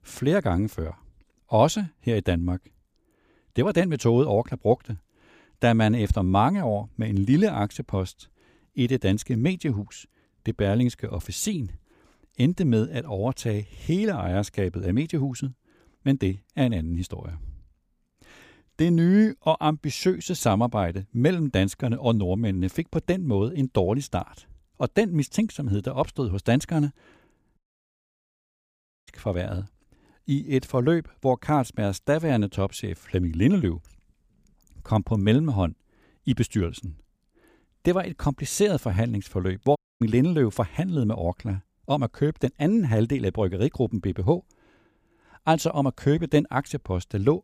flere gange før, også her i Danmark. Det var den metode, Orkler brugte, da man efter mange år med en lille aktiepost i det danske mediehus, det berlingske officin, endte med at overtage hele ejerskabet af mediehuset, men det er en anden historie. Det nye og ambitiøse samarbejde mellem danskerne og nordmændene fik på den måde en dårlig start, og den mistænksomhed, der opstod hos danskerne, dramatisk forværret i et forløb, hvor Carlsbergs daværende topchef Flemming Lindeløv kom på mellemhånd i bestyrelsen. Det var et kompliceret forhandlingsforløb, hvor Flemming Lindeløv forhandlede med Orkla, om at købe den anden halvdel af bryggerigruppen BBH, altså om at købe den aktiepost, der lå